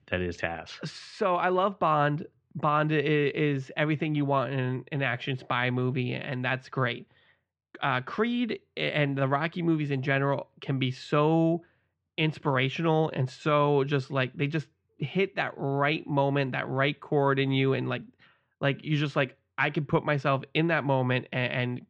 that is to ask so i love bond bond is, is everything you want in an action spy movie and that's great uh, creed and the rocky movies in general can be so inspirational and so just like they just hit that right moment that right chord in you and like like you just like I could put myself in that moment and, and